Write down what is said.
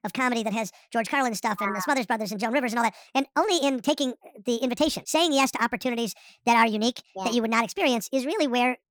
of comedy that has George Carlin stuff wow. and the Smothers Brothers and Joan Rivers and all that. And only in taking the invitation, saying yes to opportunities that are unique yeah. that you would not experience is really where